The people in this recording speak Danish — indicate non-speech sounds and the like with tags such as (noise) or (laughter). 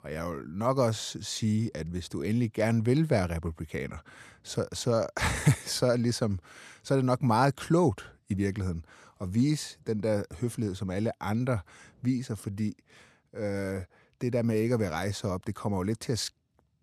Og jeg vil nok også sige, at hvis du endelig gerne vil være republikaner, så, så, så, (laughs) så, ligesom, så er det nok meget klogt, i virkeligheden og vis den der høflighed som alle andre viser fordi øh, det der med ikke at være rejser op det kommer jo lidt til at sk-